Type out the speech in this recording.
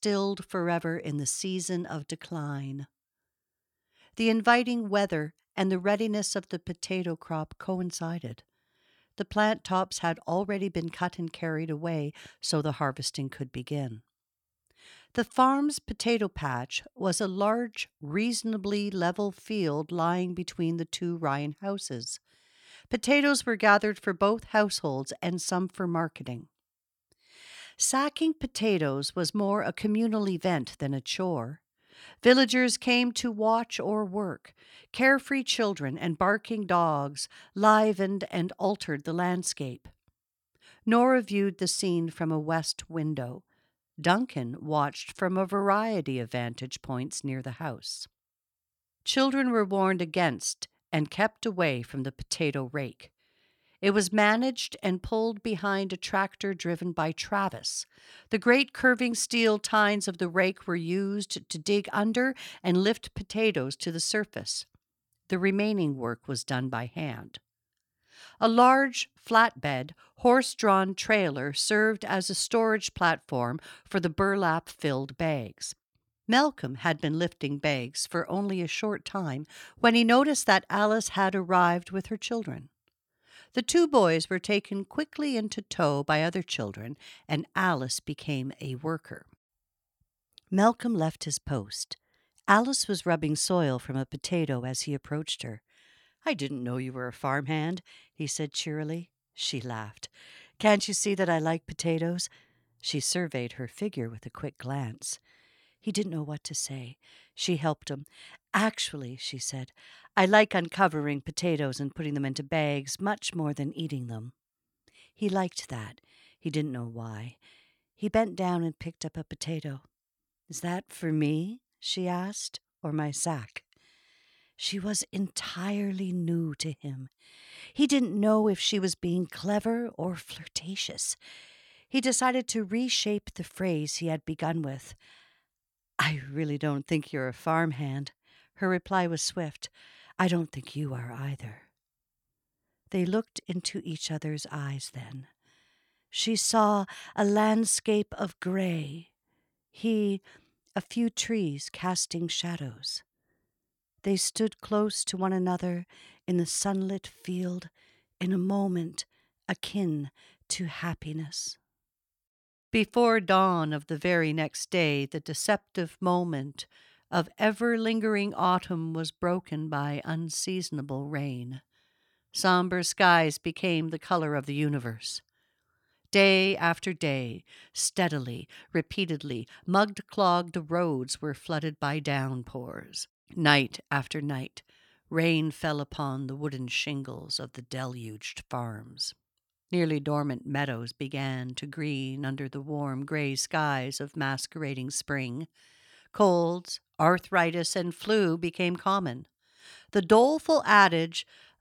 forever in the season of decline. The inviting weather and the readiness of the potato crop coincided. The plant tops had already been cut and carried away so the harvesting could begin. The farm's potato patch was a large, reasonably level field lying between the two Ryan houses. Potatoes were gathered for both households and some for marketing. Sacking potatoes was more a communal event than a chore. Villagers came to watch or work, carefree children and barking dogs livened and altered the landscape. Nora viewed the scene from a west window. Duncan watched from a variety of vantage points near the house. Children were warned against and kept away from the potato rake. It was managed and pulled behind a tractor driven by Travis. The great curving steel tines of the rake were used to dig under and lift potatoes to the surface. The remaining work was done by hand. A large flatbed, horse drawn trailer served as a storage platform for the burlap filled bags. Malcolm had been lifting bags for only a short time when he noticed that Alice had arrived with her children. The two boys were taken quickly into tow by other children, and Alice became a worker. Malcolm left his post. Alice was rubbing soil from a potato as he approached her. "I didn't know you were a farmhand," he said cheerily. She laughed. "Can't you see that I like potatoes?" she surveyed her figure with a quick glance. He didn't know what to say. She helped him. Actually, she said, I like uncovering potatoes and putting them into bags much more than eating them. He liked that. He didn't know why. He bent down and picked up a potato. Is that for me? she asked. Or my sack? She was entirely new to him. He didn't know if she was being clever or flirtatious. He decided to reshape the phrase he had begun with. I really don't think you're a farmhand," her reply was swift. "I don't think you are either." They looked into each other's eyes then. She saw a landscape of grey, he a few trees casting shadows. They stood close to one another in the sunlit field in a moment akin to happiness. Before dawn of the very next day, the deceptive moment of ever-lingering autumn was broken by unseasonable rain. Somber skies became the color of the universe. Day after day, steadily, repeatedly, mugged- clogged roads were flooded by downpours. Night after night, rain fell upon the wooden shingles of the deluged farms. Nearly dormant meadows began to green under the warm grey skies of masquerading spring; colds, arthritis, and flu became common; the doleful adage,